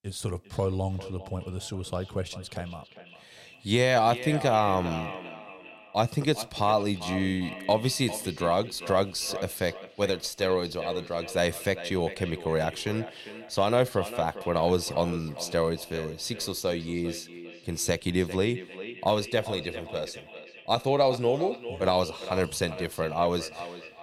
It sort of prolonged to the point where the suicide questions came up. Yeah, I think um, I think it's partly due. Obviously, it's the drugs. Drugs affect whether it's steroids or other drugs; they affect your chemical reaction. So I know for a fact when I was on steroids for six or so years consecutively, I was definitely a different person. I thought I was normal, yeah. but I was hundred percent different. I was,